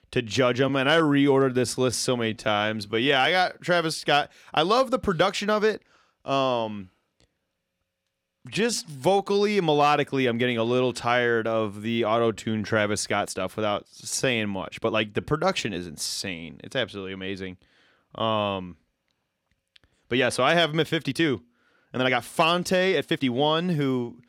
to judge them. And I reordered this list so many times, but yeah, I got Travis Scott. I love the production of it. Um. Just vocally and melodically, I'm getting a little tired of the auto tune Travis Scott stuff without saying much. But like the production is insane. It's absolutely amazing. Um But yeah, so I have him at fifty two. And then I got Fonte at fifty one, who